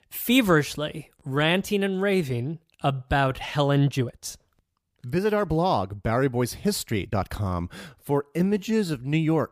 feverishly ranting and raving about Helen Jewett. Visit our blog, Barryboyshistory.com for images of New